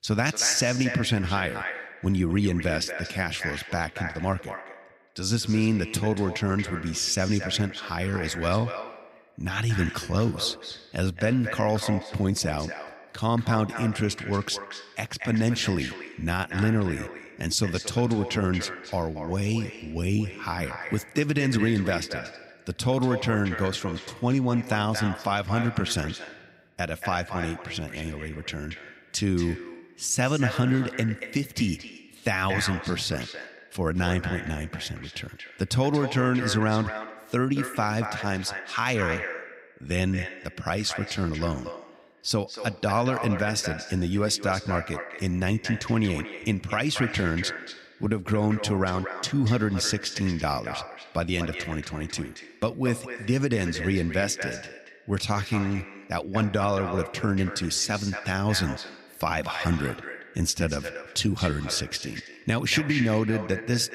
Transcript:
So that's 70% higher when you reinvest the cash flows back into the market. Does this mean the total returns would be 70% higher as well? Not even close. As Ben Carlson points out, compound interest works exponentially not linearly and so the total returns are way way higher with dividends reinvested the total return goes from 21,500% at a 5.8% annual rate of return to 750,000% for a 9.9% return the total return is around 35 times higher than the price return alone so, a dollar invested in the US stock market in 1928 in price returns would have grown to around $216 by the end of 2022. But with dividends reinvested, we're talking that $1 would have turned into $7,500 instead of $216. Now it should be noted that this